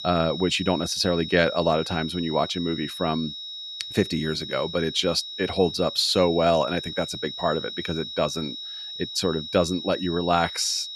which you don't necessarily get a lot of times when you watch a movie from 50 years ago but it just it holds up so well and i think that's a big part of it because it doesn't it sort of doesn't let you relax